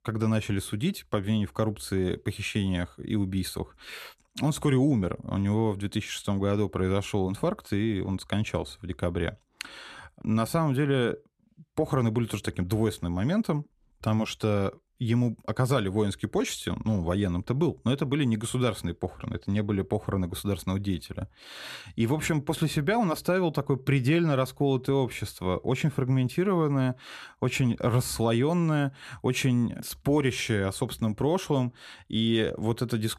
когда начали судить по обвинению в коррупции, похищениях и убийствах, он вскоре умер. У него в 2006 году произошел инфаркт, и он скончался в декабре. На самом деле похороны были тоже таким двойственным моментом, потому что ему оказали воинские почести, ну, военным-то был, но это были не государственные похороны, это не были похороны государственного деятеля. И, в общем, после себя он оставил такое предельно расколотое общество, очень фрагментированное, очень расслоенное, очень спорящее о собственном прошлом. И вот эта